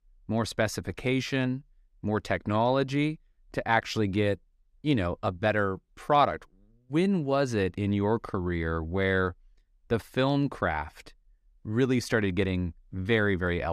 more specification more technology to actually get you know a better product when was it in your career where the film craft really started getting very, very